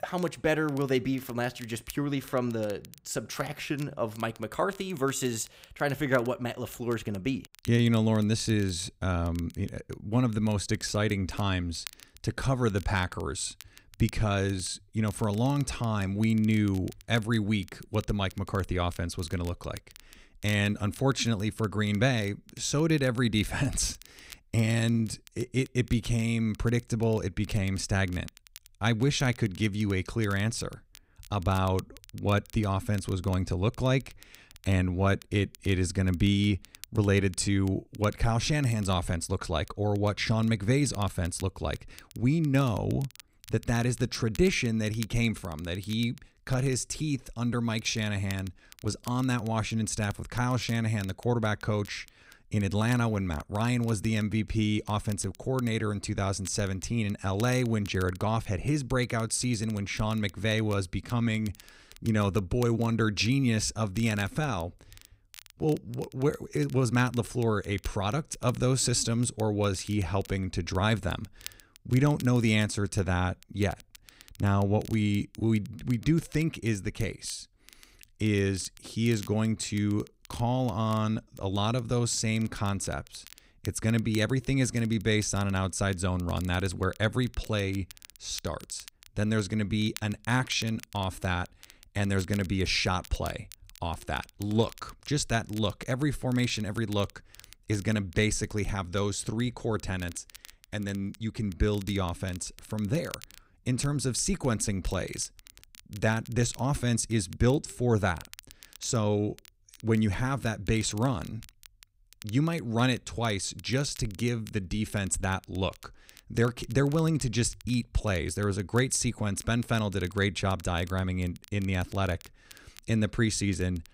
how much better will they be from last year just purely from the subtraction of Mike McCarthy versus trying to figure out what Matt LaFleur is going to be? Yeah, you know, Lauren, this is um, one of the most exciting times to cover the Packers. Because, you know, for a long time, we knew every week what the Mike McCarthy offense was going to look like. And unfortunately for Green Bay, so did every defense. And it, it became predictable, it became stagnant. I wish I could give you a clear answer about what the offense was going to look like and what it, it is going to be related to what Kyle Shanahan's offense looks like or what Sean McVay's offense looks like. We know that that is the tradition that he came from, that he cut his teeth under Mike Shanahan, was on that Washington staff with Kyle Shanahan, the quarterback coach in Atlanta, when Matt Ryan was the MVP offensive coordinator in 2017 in LA, when Jared Goff had his breakout season, when Sean McVay was becoming, you know, the boy wonder genius of the NFL. Well, was Matt LaFleur a product of those systems, or was he helping to drive them? We don't know the answer to that yet. Now what we, we we do think is the case is he is going to call on a lot of those same concepts. It's going to be everything is going to be based on an outside zone run. That is where every play starts. Then there's going to be an action off that and there's going to be a shot play off that. Look, just that look. Every formation, every look is going to basically have those three core tenets and then you can build the offense from there. In terms of sequencing plays, that this offense is built for that. So when you have that base run, you might run it twice just to give the defense that look. They're, they're willing to just eat plays. There was a great sequence. Ben Fennel did a great job diagramming in, in the athletic in the preseason.